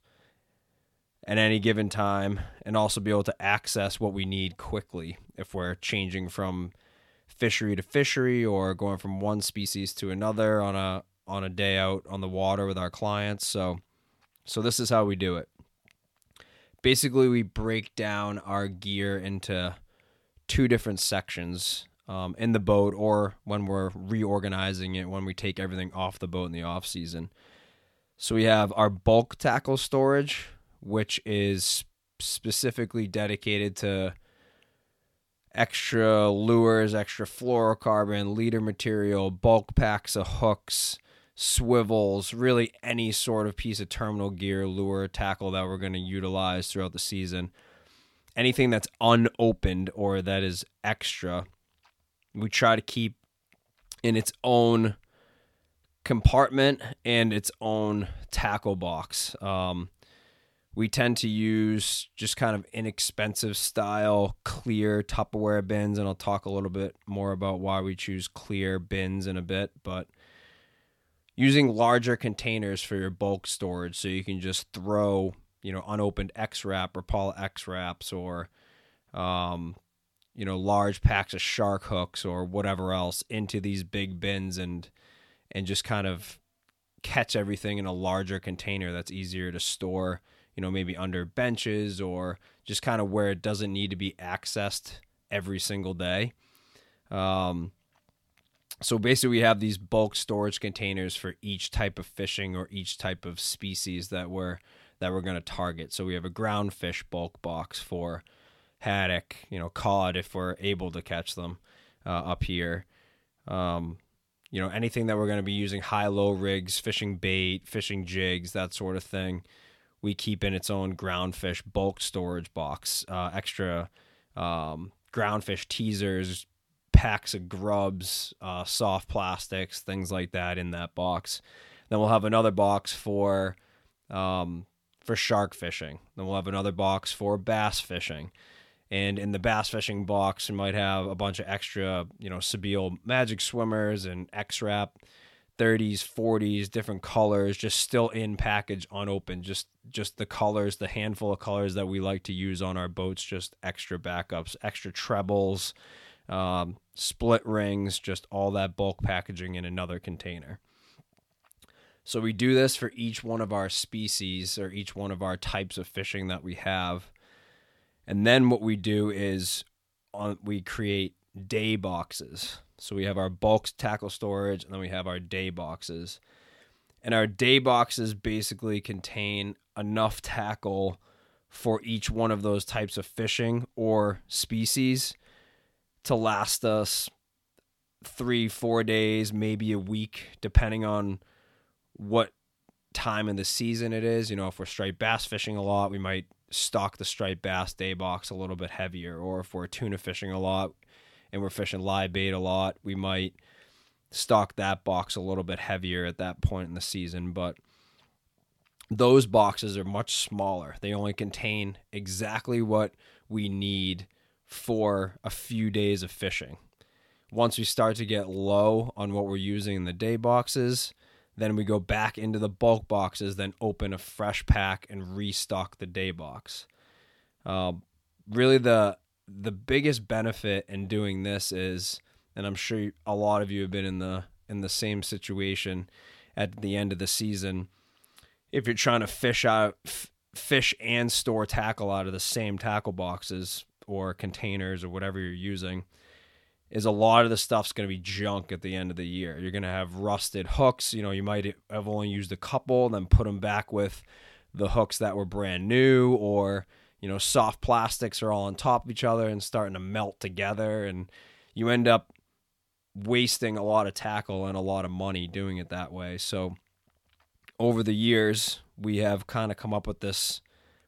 at any given time, and also be able to access what we need quickly if we're changing from fishery to fishery or going from one species to another on a, on a day out on the water with our clients. So, so, this is how we do it. Basically, we break down our gear into two different sections um, in the boat or when we're reorganizing it when we take everything off the boat in the off season. So, we have our bulk tackle storage. Which is specifically dedicated to extra lures, extra fluorocarbon, leader material, bulk packs of hooks, swivels, really any sort of piece of terminal gear, lure, tackle that we're going to utilize throughout the season. Anything that's unopened or that is extra, we try to keep in its own compartment and its own tackle box. Um, we tend to use just kind of inexpensive style clear Tupperware bins, and I'll talk a little bit more about why we choose clear bins in a bit, but using larger containers for your bulk storage, so you can just throw, you know, unopened X wrap or Paul X wraps or um, you know, large packs of shark hooks or whatever else into these big bins and and just kind of catch everything in a larger container that's easier to store you know maybe under benches or just kind of where it doesn't need to be accessed every single day um, so basically we have these bulk storage containers for each type of fishing or each type of species that we're that we're going to target so we have a ground fish bulk box for haddock you know cod if we're able to catch them uh, up here um, you know anything that we're going to be using high low rigs fishing bait fishing jigs that sort of thing we keep in its own groundfish bulk storage box uh, extra um, groundfish teasers packs of grubs uh, soft plastics things like that in that box then we'll have another box for um, for shark fishing then we'll have another box for bass fishing and in the bass fishing box you might have a bunch of extra you know sabil magic swimmers and x rap 30s 40s different colors just still in package unopened just just the colors the handful of colors that we like to use on our boats just extra backups extra trebles um, split rings just all that bulk packaging in another container so we do this for each one of our species or each one of our types of fishing that we have and then what we do is we create day boxes so, we have our bulk tackle storage and then we have our day boxes. And our day boxes basically contain enough tackle for each one of those types of fishing or species to last us three, four days, maybe a week, depending on what time of the season it is. You know, if we're striped bass fishing a lot, we might stock the striped bass day box a little bit heavier. Or if we're tuna fishing a lot, and we're fishing live bait a lot, we might stock that box a little bit heavier at that point in the season. But those boxes are much smaller. They only contain exactly what we need for a few days of fishing. Once we start to get low on what we're using in the day boxes, then we go back into the bulk boxes, then open a fresh pack and restock the day box. Uh, really, the the biggest benefit in doing this is, and I'm sure a lot of you have been in the in the same situation at the end of the season if you're trying to fish out f- fish and store tackle out of the same tackle boxes or containers or whatever you're using is a lot of the stuff's gonna be junk at the end of the year. you're gonna have rusted hooks, you know you might have only used a couple and then put them back with the hooks that were brand new or you know, soft plastics are all on top of each other and starting to melt together, and you end up wasting a lot of tackle and a lot of money doing it that way. So, over the years, we have kind of come up with this